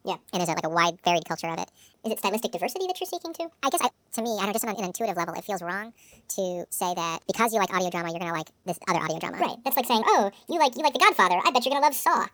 Yeah and there's a like a wide varied culture of it is it stylistic diversity that you're seeking to i guess i to me i don't just on an intuitive level it feels wrong to say that because you like audio drama you're going to like this other audio drama, right? That's like saying, "Oh, you like you like The Godfather? I bet you're gonna love Saw."